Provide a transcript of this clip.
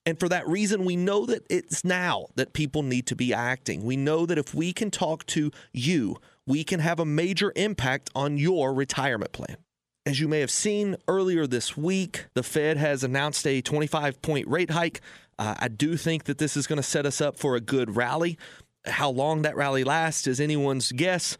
And for that reason, we know that it's now that people need to be acting. We know that if we can talk to you, we can have a major impact on your retirement plan. As you may have seen earlier this week, the Fed has announced a 25 point rate hike. Uh, I do think that this is going to set us up for a good rally. How long that rally lasts is anyone's guess.